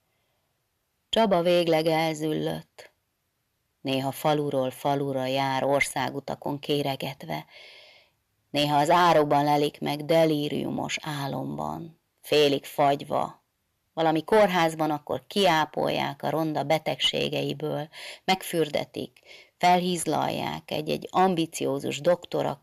Csaba végleg elzüllött. Néha faluról falura jár országutakon kéregetve. Néha az árokban lelik meg delíriumos álomban, félig fagyva. Valami kórházban akkor kiápolják a ronda betegségeiből, megfürdetik, felhízlalják, egy-egy ambiciózus doktor